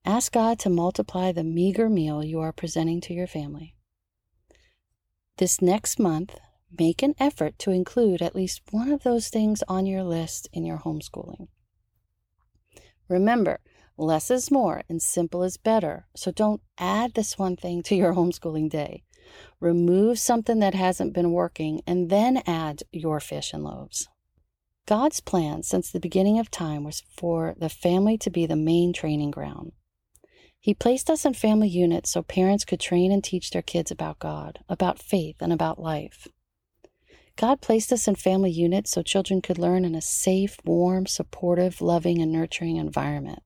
Ask God to multiply the meager meal you are presenting to your family. This next month, make an effort to include at least one of those things on your list in your homeschooling. Remember, less is more and simple is better, so don't add this one thing to your homeschooling day. Remove something that hasn't been working, and then add your fish and loaves. God's plan since the beginning of time was for the family to be the main training ground. He placed us in family units so parents could train and teach their kids about God, about faith, and about life. God placed us in family units so children could learn in a safe, warm, supportive, loving, and nurturing environment.